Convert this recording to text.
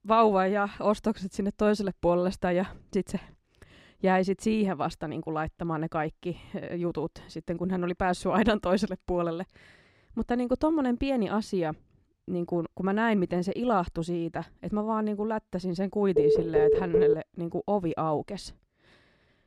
vauva ja ostokset sinne toiselle puolesta ja sitten se jäi sit siihen vasta niinku laittamaan ne kaikki ä, jutut sitten kun hän oli päässyt aidan toiselle puolelle. Mutta niinku tommonen pieni asia, niinku kun mä näin, miten se ilahtui siitä, että mä vaan niinku lättäsin sen kuitiin silleen, että hänelle niinku ovi aukesi,